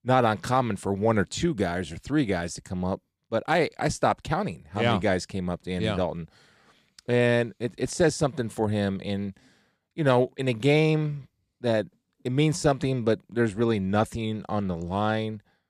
not uncommon for one or two guys or three guys to come up, but I, I stopped counting how yeah. many guys came up to Andy yeah. Dalton. And it, it says something for him in, you know, in a game that it means something, but there's really nothing on the line.